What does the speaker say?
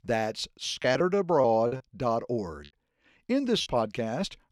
That's scatteredabroad.org. In this podcast,